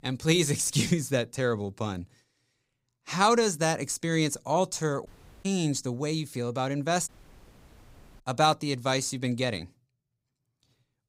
And please excuse that terrible pun. How does that experience alter change the way you feel about investing about the advice you've been getting?